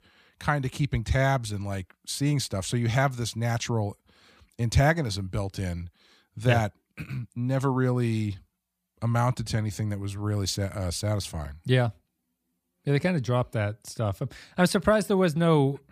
kind of keeping tabs and like seeing stuff. So you have this natural antagonism built in that yeah. never really amounted to anything that was really satisfying. Yeah. Yeah, they kind of dropped that stuff. I'm surprised there was no